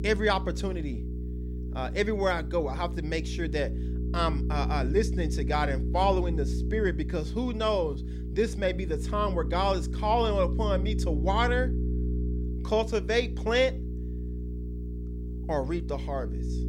every opportunity uh, everywhere I go, I have to make sure that I'm uh, uh, listening to God and following the Spirit because who knows, this may be the time where God is calling upon me to water, cultivate, plant, or reap the harvest.